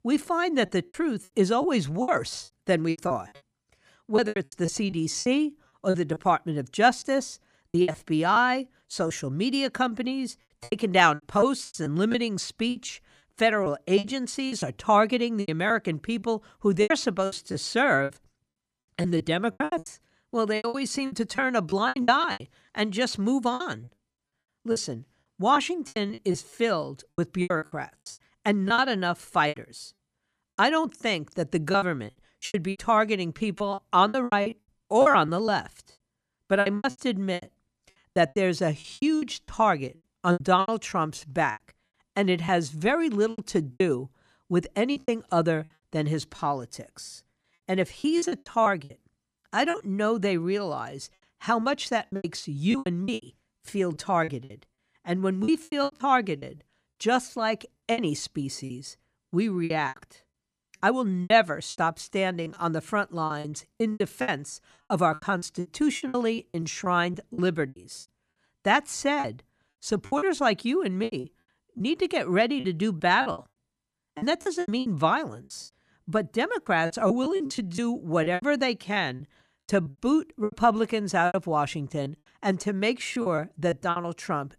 we find that the truth is always worse than we thought. Whether it's the CDC or the Department of Justice, the FBI, social media companies taking down posts and limiting speech, Federal agencies are targeting the American people who they're supposed to serve. And the Democrats? Well, they always seem to turn a blind eye and just move on. Listen, Washington is filled with bureaucrats and not enough fighters. I don't think that the government should be targeting people on the right or on the left. But I must admit that there's a huge target on Donald Trump's back. And it has very little to do with anything other than his politics. And if he's a target, I don't know they realize how much that makes you and me feel targeted. And when we feel targeted, just like any species, we react. I will never stop standing on the front lines in defense of our constitutionally enshrined liberties. That said, supporters like you and me. Need to get ready to do battle. And that doesn't mean violence. But Democrats are willing to do whatever they can to boot Republicans out of Washington and to make sure that Donald Trump